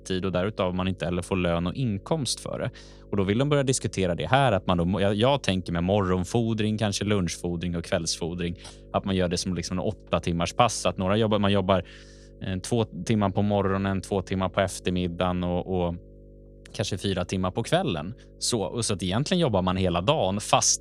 och därutav man inte heller får lön och inkomst för det. Och Då vill de börja diskutera det här. Att man då, jag, jag tänker med morgonfodring, kanske lunchfodring och kvällsfodring. Att man gör det som liksom en åtta ett jobbar Man jobbar eh, två timmar på morgonen, två timmar på eftermiddagen. och... och kanske fyra timmar på kvällen. Så, och så att egentligen jobbar man hela dagen fast